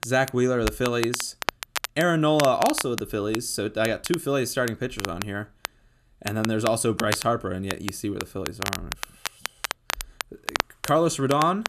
Zach Wheeler of the Phillies. Aaron Nola also of the Phillies. So I got two Phillies starting pitchers on here. And then there's also Bryce Harper, and yet you see where the Phillies are. Carlos Radon